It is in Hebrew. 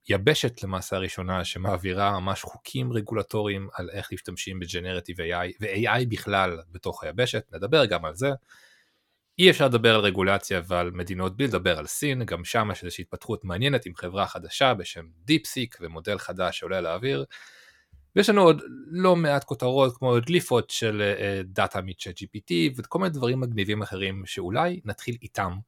למעשה הראשונה, שמעבירה ממש חוקים רגולטוריים על איך להשתמשים בג'נרטיב AI, ו-AI בכלל בתוך היבשת, נדבר גם על זה. אי אפשר לדבר על רגולציה ועל מדינות בלי לדבר על סין, גם שם יש איזושהי התפתחות מעניינת עם חברה חדשה בשם Deep Seek ומודל חדש שעולה לאוויר. ויש לנו עוד לא מעט כותרות כמו דליפות של uh, Data מ-GPT וכל מיני דברים מגניבים אחרים שאולי נתחיל איתם.